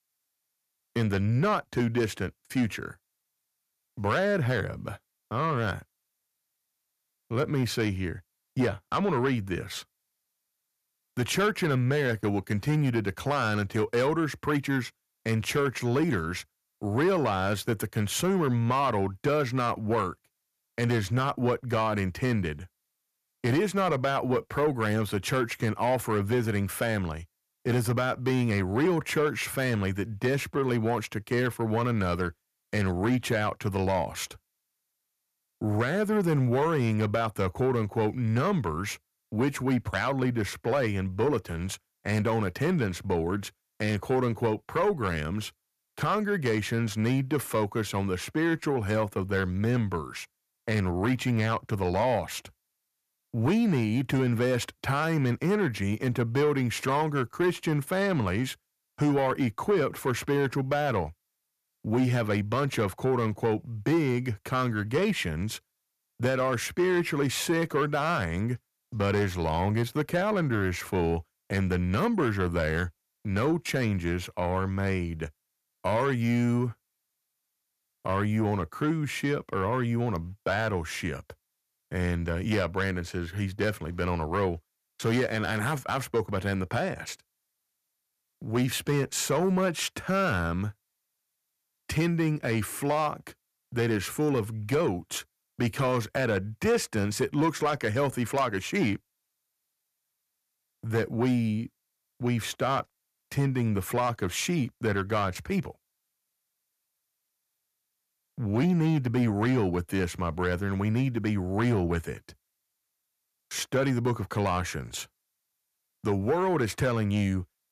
in the not too distant future. Brad Harab. All right. Let me see here. Yeah, I'm going to read this. The church in America will continue to decline until elders, preachers, and church leaders realize that the consumer model does not work and is not what God intended. It is not about what programs the church can offer a visiting family, it is about being a real church family that desperately wants to care for one another and reach out to the lost. Rather than worrying about the quote unquote numbers, which we proudly display in bulletins and on attendance boards and quote unquote programs, congregations need to focus on the spiritual health of their members and reaching out to the lost. We need to invest time and energy into building stronger Christian families who are equipped for spiritual battle. We have a bunch of "quote unquote" big congregations that are spiritually sick or dying, but as long as the calendar is full and the numbers are there, no changes are made. Are you? Are you on a cruise ship or are you on a battleship? And uh, yeah, Brandon says he's definitely been on a roll. So yeah, and, and I've I've spoken about that in the past. We've spent so much time tending a flock that is full of goats because at a distance it looks like a healthy flock of sheep that we we've stopped tending the flock of sheep that are god's people. we need to be real with this my brethren we need to be real with it study the book of colossians the world is telling you